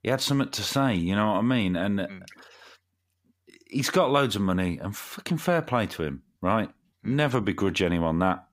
he had something to say, you know what I mean. And mm. he's got loads of money and fucking fair play to him, right? Never begrudge anyone that.